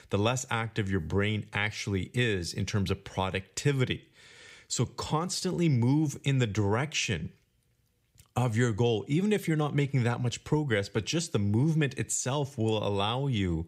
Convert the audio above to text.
the less active your brain actually is in terms of productivity. So constantly move in the direction of your goal even if you're not making that much progress but just the movement itself will allow you